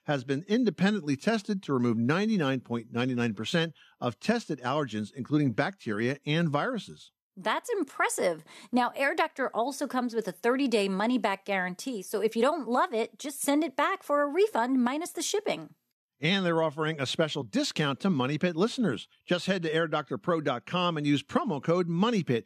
has been independently tested to remove ninety nine point ninety nine percent of tested allergens, including bacteria and viruses. That's impressive. Now Air Doctor also comes with a thirty day money back guarantee. So if you don't love it, just send it back for a refund minus the shipping. And they're offering a special discount to Money Pit listeners. Just head to airdoctorpro.com and use promo code MONEYPIT